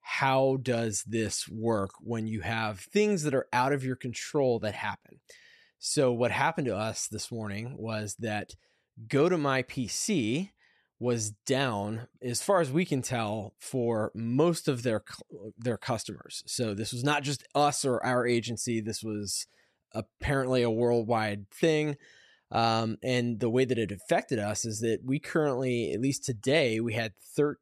How does this work when you have things that are out of your control that happen? So, what happened to us this morning was that go to my PC was down as far as we can tell for most of their their customers so this was not just us or our agency this was apparently a worldwide thing um, and the way that it affected us is that we currently at least today we had